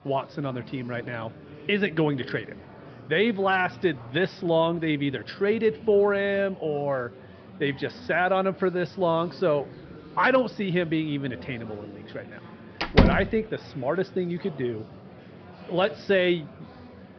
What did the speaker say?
Watson on their team right now isn't going to trade him. They've lasted this long, they've either traded for him or they've just sat on him for this long. So I don't see him being even attainable in leagues right now. What I think the smartest thing you could do, let's say